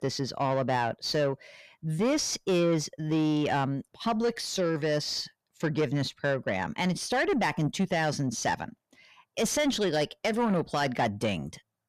this is all about, so this is the um, public service forgiveness program. And it started back in 2007. Essentially, like everyone who applied got dinged.